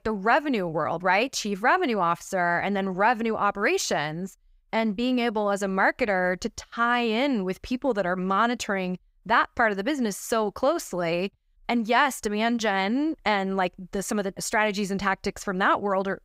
the revenue world, right? Chief revenue officer, and then revenue operations, and being able as a marketer to tie in with people that are monitoring that part of the business so closely. And yes, demand gen and like the, some of the strategies and tactics from that world are